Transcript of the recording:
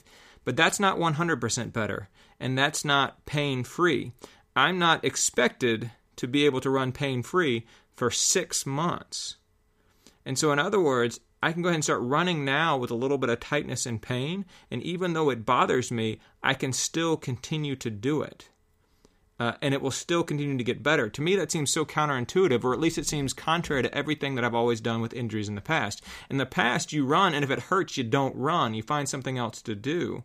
But that's not 100 percent better, and that's not pain free. I'm not expected. To be able to run pain free for six months. And so, in other words, I can go ahead and start running now with a little bit of tightness and pain, and even though it bothers me, I can still continue to do it. Uh, and it will still continue to get better. To me, that seems so counterintuitive, or at least it seems contrary to everything that I've always done with injuries in the past. In the past, you run, and if it hurts, you don't run. You find something else to do